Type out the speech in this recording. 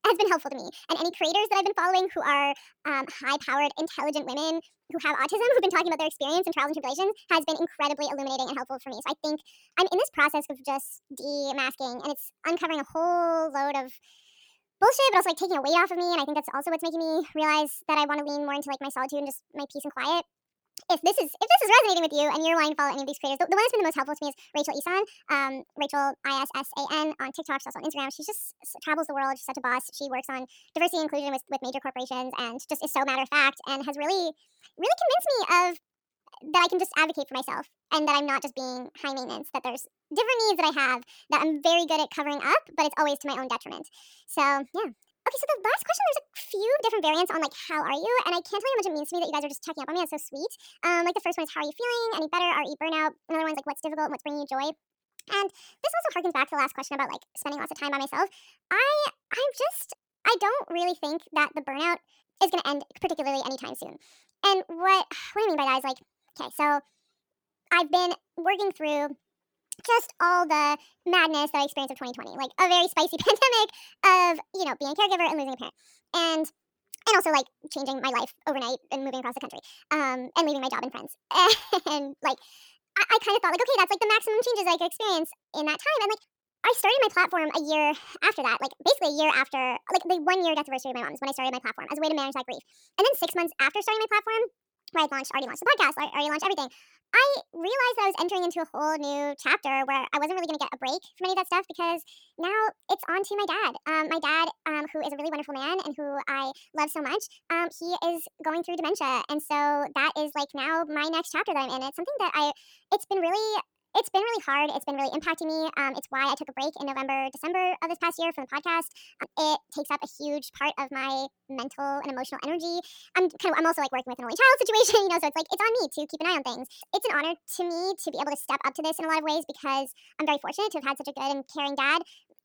has been helpful to me, and any creators that I've been following who are um, high-powered, intelligent women who have autism who've been talking about their experience and trials and tribulations has been incredibly illuminating and helpful for me. So I think I'm in this process of just demasking and it's uncovering a whole load of bullshit but also like taking a weight off of me and i think that's also what's making me realize that i want to lean more into like my solitude and just my peace and quiet if this is if this is resonating with you and you're wanting to follow any of these creators the, the one that's been the most helpful to me is rachel ison um, Rachel I S S A N on TikTok. She's also on Instagram. She just s- travels the world. She's such a boss. She works on diversity and inclusion with with major corporations, and just is so matter of fact. And has really, really convinced me of that. I can just advocate for myself, and that I'm not just being high maintenance. That there's different needs that I have. That I'm very good at covering up, but it's always to my own detriment. so yeah, okay, so the last question there's a few different variants on like how are you and I can't tell you how much it means to me that you guys are just checking up on me it's so sweet um like the first one is how are you feeling? any better are you burnout another one's like what's difficult and what's bringing you joy and this also harkens back to the last question about like spending lots of time by myself I I'm just I don't really think that the burnout is going to end particularly anytime soon. And what what I mean by that is like okay, so I've been working through just all the madness that I experienced of 2020. Like a very spicy pandemic of, you know, being a caregiver and losing a parent. And and also like Changing my life overnight and moving across the country, um, and leaving my job and friends, and like I, I kind of thought, like okay, that's like the maximum changes that I could experience in that time. And like I started my platform a year after that, like basically a year after, like the one year death anniversary of my mom's, when I started my platform as a way to manage that grief. And then six months after starting my platform. Where I'd launched already launched the podcast, already launched everything. I realized that I was entering into a whole new chapter where I wasn't really gonna get a break from any of that stuff because now it's on to my dad. Um, my dad, um, who is a really wonderful man and who I love so much, um, he is going through dementia. And so that is like now my next chapter that I'm in. And it's something that I it's been really it's been really hard it's been really impacting me um, it's why i took a break in november december of this past year from the podcast um, it takes up a huge part of my mental and emotional energy i'm kind of i'm also like working with an only child situation you know so it's like it's on me to keep an eye on things it's an honor to me to be able to step up to this in a lot of ways because I'm very fortunate to have had such a good and caring dad